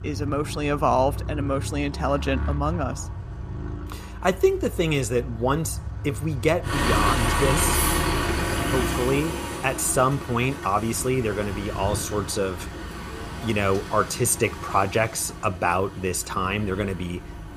is emotionally evolved and emotionally intelligent among us. I think the thing is that once, if we get beyond this, hopefully, at some point, obviously, there are going to be all sorts of, you know, artistic projects about this time. They're going to be